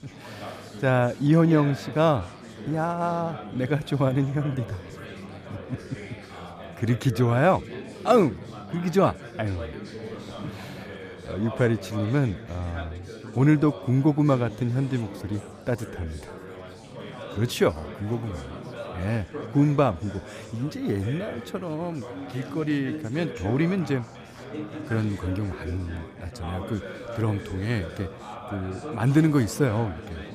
자 이현영 씨가 야 내가 좋아하는 현디다. 그렇게 좋아요? 아웅 그렇게 좋아? 아웅. 어, 6827님은 어, 오늘도 군고구마 같은 현디 목소리 따뜻합니다. 그렇죠. 군고구마. 예. 군밤, 군고. 이제 옛날처럼 길거리 가면, 겨울이면 이제 그런 광경 많았잖아요. 그 드럼통에 이렇게 그 만드는 거 있어요. 이렇게.